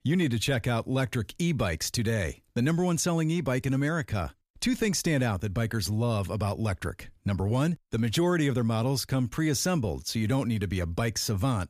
You need to check out Electric E-Bikes today, the number one selling e-bike in America. Two things stand out that bikers love about electric. Number one, the majority of their models come pre-assembled, so you don't need to be a bike